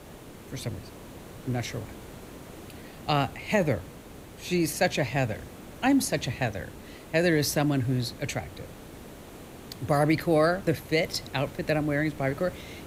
for some reason. I'm not sure why. Uh, Heather, she's such a Heather. I'm such a Heather. Heather is someone who's attractive. Barbiecore, the fit outfit that I'm wearing is Barbiecore.